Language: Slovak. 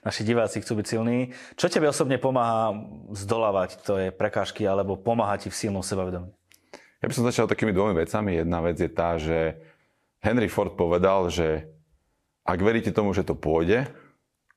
naši diváci chcú byť silní. Čo tebe osobne pomáha zdolávať to je prekážky alebo pomáha ti v silnom sebavedomí? Ja by som začal takými dvomi vecami. Jedna vec je tá, že Henry Ford povedal, že ak veríte tomu, že to pôjde,